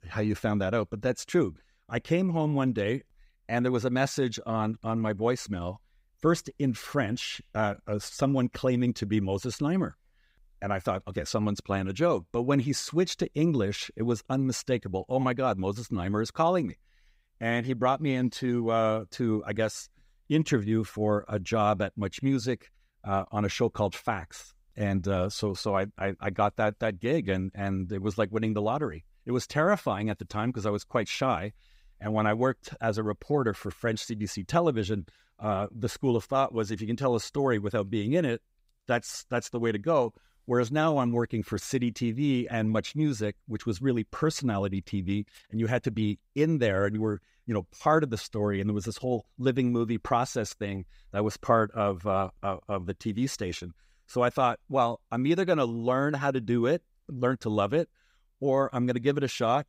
how you found that out. But that's true. I came home one day, and there was a message on on my voicemail. First in French, uh, of someone claiming to be Moses Neimer, and I thought, okay, someone's playing a joke. But when he switched to English, it was unmistakable. Oh my God, Moses Neimer is calling me, and he brought me into uh, to I guess. Interview for a job at Much Music uh, on a show called Facts, and uh, so so I, I, I got that that gig, and and it was like winning the lottery. It was terrifying at the time because I was quite shy, and when I worked as a reporter for French CBC Television, uh, the school of thought was if you can tell a story without being in it, that's that's the way to go. Whereas now I'm working for City TV and much music, which was really personality TV, and you had to be in there and you were, you know, part of the story, and there was this whole living movie process thing that was part of uh, of the TV station. So I thought, well, I'm either going to learn how to do it, learn to love it, or I'm going to give it a shot